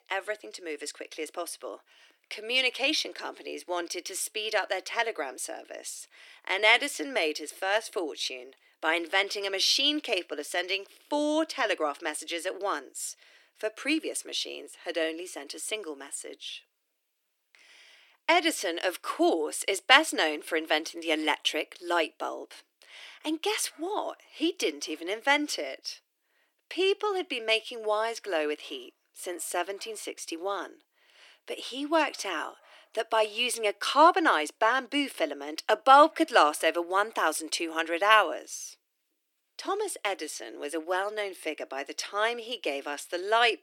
everything to move as quickly as possible. Communication companies wanted to speed up their telegram service, and Edison made his first fortune. By inventing a machine capable of sending four telegraph messages at once, for previous machines had only sent a single message. Edison, of course, is best known for inventing the electric light bulb. And guess what? He didn't even invent it. People had been making wires glow with heat since 1761, but he worked out. That by using a carbonised bamboo filament, a bulb could last over 1,200 hours. Thomas Edison was a well known figure by the time he gave us the light